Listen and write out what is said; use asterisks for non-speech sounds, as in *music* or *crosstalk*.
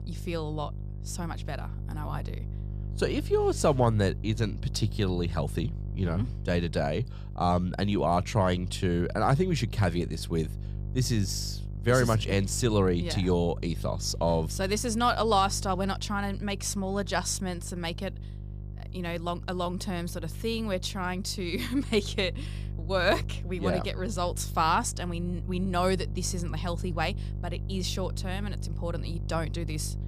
you feel a lot so much better i know i do so if you're someone that isn't particularly healthy you mm-hmm. know day to day and you are trying to and i think we should caveat this with this is very this is, much ancillary yeah. to your ethos of so this is not a lifestyle we're not trying to make small adjustments and make it you know long, a long term sort of thing we're trying to *laughs* make it work we yeah. want to get results fast and we we know that this isn't the healthy way but it is short term and it's important that you don't do this